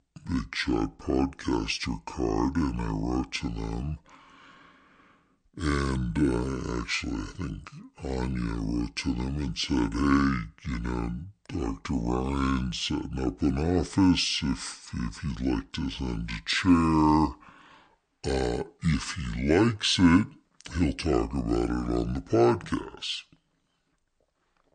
big shot podcaster card and i wrote to them and uh, actually i think anya wrote to them and said hey you know dr ryan's setting up an office if, if you'd like to send a chair uh, if he likes it he'll talk about it on the podcast